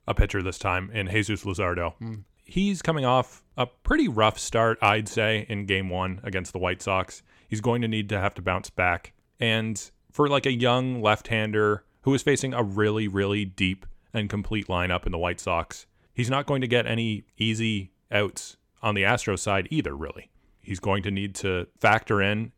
a pitcher this time in Jesus Lizardo. Mm-hmm. He's coming off a pretty rough start, I'd say, in game 1 against the White Sox. He's going to need to have to bounce back. And for like a young left-hander who is facing a really, really deep and complete lineup in the White Sox, he's not going to get any easy outs on the Astro side either, really. He's going to need to factor in